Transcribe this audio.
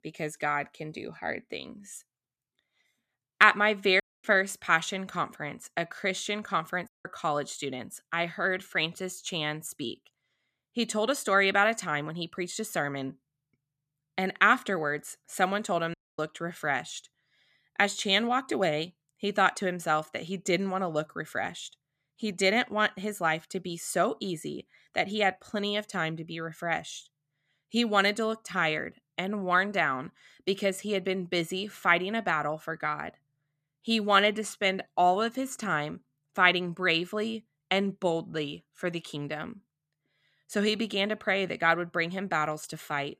Because God Can Do Hard Things. At my very first Passion Conference, a Christian conference for college students, I heard Francis Chan speak. He told a story about a time when he preached a sermon. And afterwards, someone told him looked refreshed. As Chan walked away, he thought to himself that he didn't want to look refreshed. He didn't want his life to be so easy that he had plenty of time to be refreshed. He wanted to look tired and worn down because he had been busy fighting a battle for God. He wanted to spend all of his time fighting bravely and boldly for the kingdom. So he began to pray that God would bring him battles to fight.